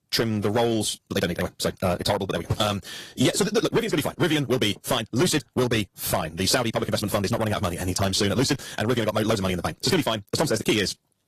trim the rolls that they don't need. Anyway, so uh, it's horrible, but there we go. Um, yeah, so the, the, look, Rivian's going to be fine. Rivian will be fine. Lucid will be fine. The Saudi public investment fund is not running out of money anytime soon at Lucid, and Rivian have got mo- loads of money in the bank. So it's going to be fine. As Tom says, the key is